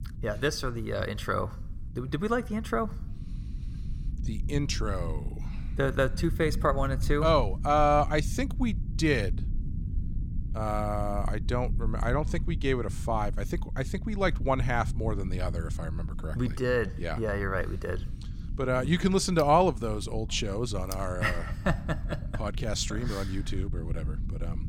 Yeah, this or the uh, intro. Did we, did we like the intro? The intro, the the two face part one and two. Oh, uh, I think we did. Uh, I don't remember. I don't think we gave it a five. I think I think we liked one half more than the other, if I remember correctly. We did. Yeah. Yeah, you're right. We did. But uh, you can listen to all of those old shows on our uh, podcast stream or on YouTube or whatever. But um.